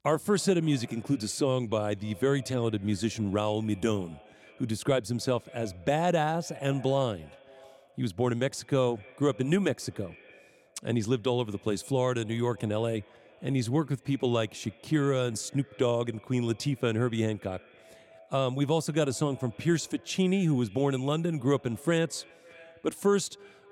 Our first set of music includes a song by the very talented musician Raul Midon, who describes himself as badass and blind. He was born in Mexico, grew up in New Mexico, and he's lived all over the place—Florida, New York, and L.A. And he's worked with people like Shakira, and Snoop Dogg, and Queen Latifah, and Herbie Hancock. Um, we've also got a song from Pierce Ficchini, who was born in London, grew up in France. But first,